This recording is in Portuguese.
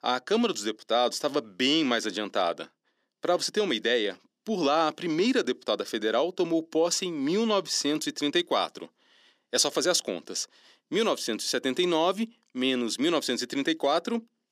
a Câmara dos Deputados estava bem mais adiantada. Para você ter uma ideia, por lá, a primeira deputada federal tomou posse em 1934. É só fazer as contas. 1979 menos 1934,